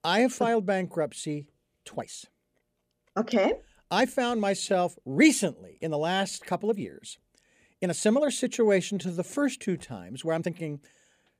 I have filed bankruptcy twice. Okay. I found myself recently in the last couple of years in a similar situation to the first two times where I'm thinking,